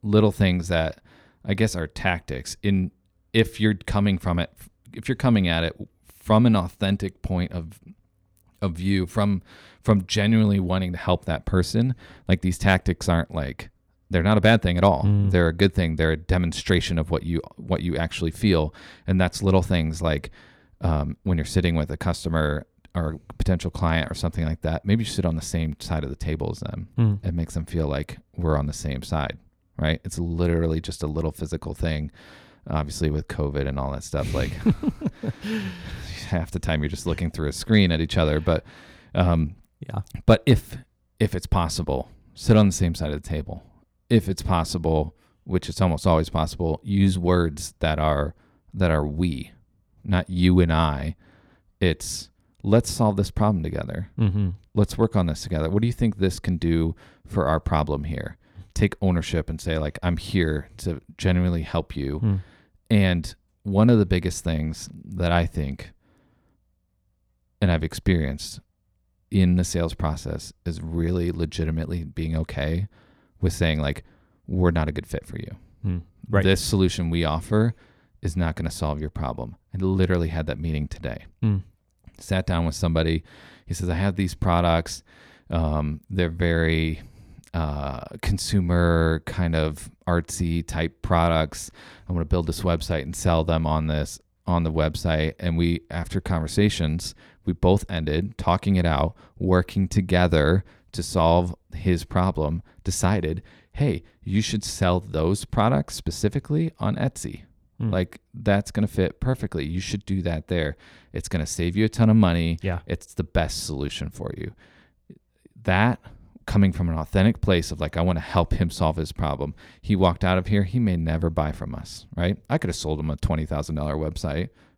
little things that I guess are tactics in if you're coming from it if you're coming at it from an authentic point of of view from from genuinely wanting to help that person like these tactics aren't like they're not a bad thing at all mm. they're a good thing they're a demonstration of what you what you actually feel and that's little things like um, when you're sitting with a customer or a potential client or something like that maybe you sit on the same side of the table as them mm. it makes them feel like we're on the same side right it's literally just a little physical thing Obviously, with COVID and all that stuff, like half the time you're just looking through a screen at each other. But um, yeah. But if if it's possible, sit on the same side of the table. If it's possible, which it's almost always possible, use words that are that are we, not you and I. It's let's solve this problem together. Mm-hmm. Let's work on this together. What do you think this can do for our problem here? Take ownership and say like I'm here to genuinely help you. Mm. And one of the biggest things that I think and I've experienced in the sales process is really legitimately being okay with saying, like, we're not a good fit for you. Mm, right. This solution we offer is not going to solve your problem. I literally had that meeting today. Mm. Sat down with somebody. He says, I have these products. Um, they're very. Uh, consumer kind of artsy type products. I want to build this website and sell them on this, on the website. And we, after conversations, we both ended talking it out, working together to solve his problem. Decided, hey, you should sell those products specifically on Etsy. Hmm. Like that's going to fit perfectly. You should do that there. It's going to save you a ton of money. Yeah. It's the best solution for you. That. Coming from an authentic place of like, I want to help him solve his problem. He walked out of here, he may never buy from us, right? I could have sold him a $20,000 website